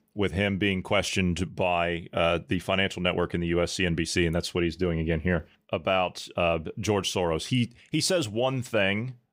with him being questioned by uh, the financial network in the US, CNBC, and that's what he's doing again here about uh, George Soros. He, he says one thing